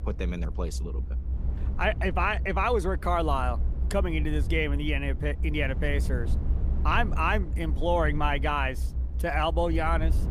put them in their place a little bit. I if I if I was Rick Carlisle coming into this game in the Indiana, Indiana Pacers, I'm I'm imploring my guys to elbow Giannis.